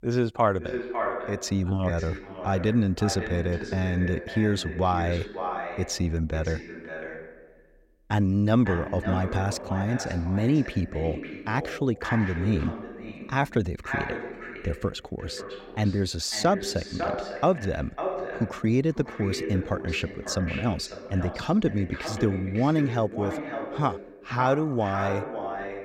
this is part of it. It's even um, better. I didn't anticipate it, and here's why: it's even better. A number of my past clients and many people actually come to me after they've created their first course, and there's a subsegment of them who created the course in partnership with someone else, and they come to me because they're wanting help with, huh? How do I